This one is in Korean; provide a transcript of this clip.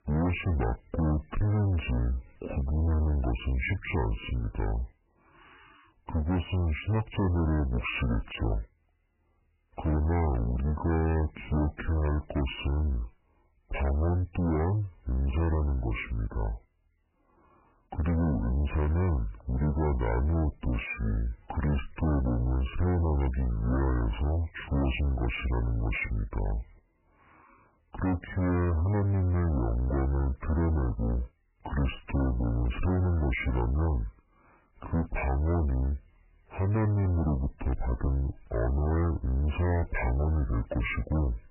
무엇이 맞고 틀린지 구분하는 것은 쉽지 않습니다. 그것은 신학자들의 몫이겠죠. 그러나 우리가 기억해야 할 것은 방언 또한 은사라는 것입니다. 그리고 은사는 우리가 나누었듯이 그리스도의 몸을 세워나가기 위하여서 주어진 것이라는 것입니다. 그렇기에 하나님의 영광을 드러내고 그리스도의 몸을 세우는 것이라면 그 방언이 하나님으로부터 받은 언어의 은사 방언이 될 것이고